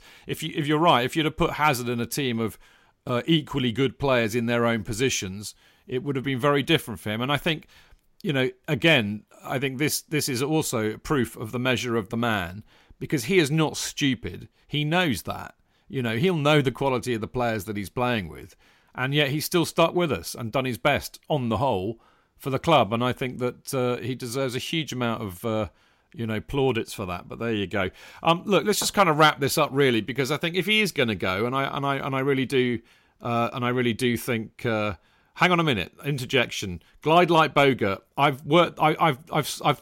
if you if you're right, if you'd have put Hazard in a team of uh, equally good players in their own positions, it would have been very different for him. And I think. You know, again, I think this, this is also a proof of the measure of the man because he is not stupid. He knows that. You know, he'll know the quality of the players that he's playing with, and yet he's still stuck with us and done his best on the whole for the club. And I think that uh, he deserves a huge amount of uh, you know plaudits for that. But there you go. Um, look, let's just kind of wrap this up, really, because I think if he is going to go, and I and I and I really do, uh, and I really do think. Uh, Hang on a minute! Interjection. Glide like Boger. I've worked. I, I've I've I've